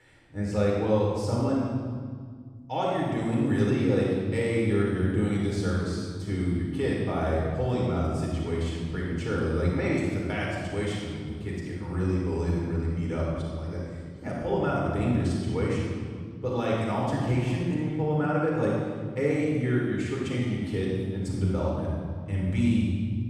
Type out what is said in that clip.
and it's like, well, someone, all you're doing really, like, a, you're you're doing a disservice to your kid by pulling them out of the situation prematurely. Like, maybe it's a bad situation, and the kids getting really bullied and really beat up or something like that. Yeah, pull them out of a dangerous situation, but like an altercation, and you pull them out of it. Like, a, you're you're shortchanging your kid in some development, and b.